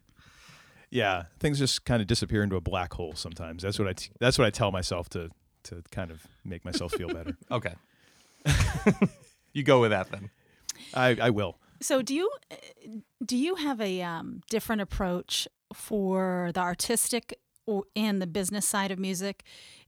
yeah, things just kind of disappear into a black hole sometimes that's what I, that's what I tell myself to to kind of make myself feel better okay you go with that then i I will. So do you do you have a um, different approach for the artistic and the business side of music?